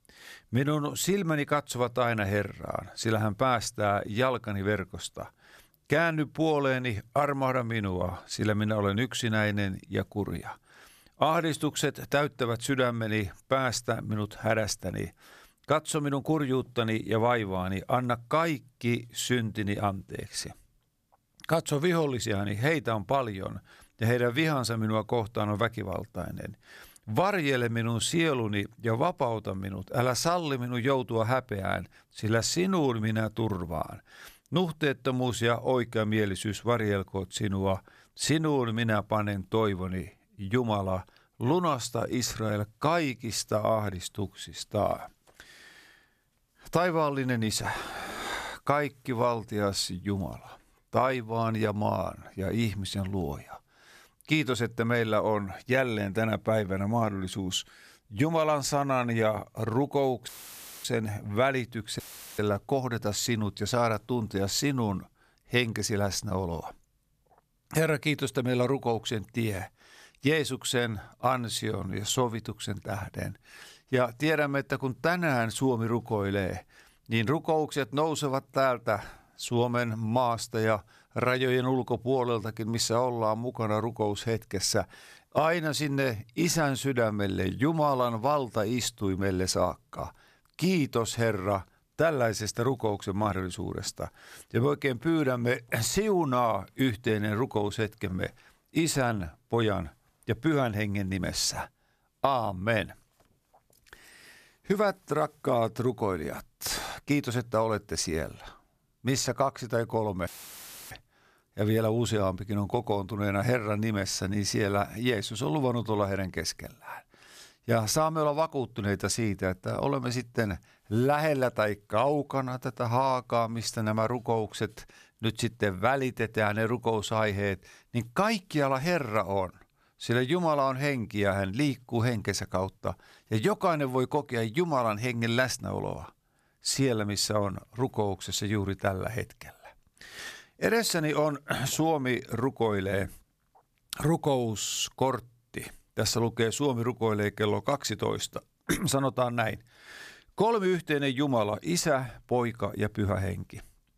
Minun silmäni katsovat aina Herraan, sillä hän päästää jalkani verkosta. Käänny puoleeni, armahda minua, sillä minä olen yksinäinen ja kurja. Ahdistukset täyttävät sydämeni, päästä minut hädästäni. Katso minun kurjuuttani ja vaivaani, anna kaikki syntini anteeksi. Katso vihollisiani, heitä on paljon ja heidän vihansa minua kohtaan on väkivaltainen. Varjele minun sieluni ja vapauta minut. Älä salli minun joutua häpeään, sillä sinuun minä turvaan. Nuhteettomuus ja oikeamielisyys varjelkoot sinua. Sinuun minä panen toivoni Jumala, lunasta Israel kaikista ahdistuksistaan. Taivaallinen isä, kaikki valtias Jumala, taivaan ja maan ja ihmisen luoja. Kiitos, että meillä on jälleen tänä päivänä mahdollisuus Jumalan sanan ja rukouksen välityksellä kohdata sinut ja saada tuntea sinun henkesi läsnäoloa. Herra, kiitos, että meillä on rukouksen tie Jeesuksen ansion ja sovituksen tähden. Ja tiedämme, että kun tänään Suomi rukoilee, niin rukoukset nousevat täältä Suomen maasta ja rajojen ulkopuoleltakin, missä ollaan mukana rukoushetkessä. Aina sinne isän sydämelle, Jumalan valtaistuimelle saakka. Kiitos Herra tällaisesta rukouksen mahdollisuudesta. Ja me oikein pyydämme siunaa yhteinen rukoushetkemme isän, pojan ja pyhän hengen nimessä. Amen. Hyvät rakkaat rukoilijat kiitos, että olette siellä. Missä kaksi tai kolme ja vielä useampikin on kokoontuneena Herran nimessä, niin siellä Jeesus on luvannut olla heidän keskellään. Ja saamme olla vakuuttuneita siitä, että olemme sitten lähellä tai kaukana tätä haakaa, mistä nämä rukoukset nyt sitten välitetään, ne rukousaiheet. Niin kaikkialla Herra on, sillä Jumala on henki ja hän liikkuu henkensä kautta. Ja jokainen voi kokea Jumalan hengen läsnäoloa siellä, missä on rukouksessa juuri tällä hetkellä. Edessäni on Suomi rukoilee rukouskortti. Tässä lukee Suomi rukoilee kello 12. Sanotaan näin. Kolmi yhteinen Jumala, isä, poika ja pyhä henki.